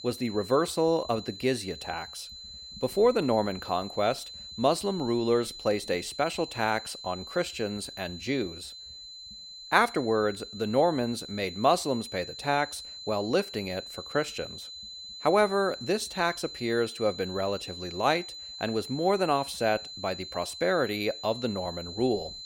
was the reversal of the Gizya tax. Before the Norman conquest, Muslim rulers placed a special tax on Christians and Jews. Afterwards, the Normans made Muslims pay the tax while lifting it for Christians. However, this tax appears to have been relatively light and was more than offset by the prosperity of the Norman rule.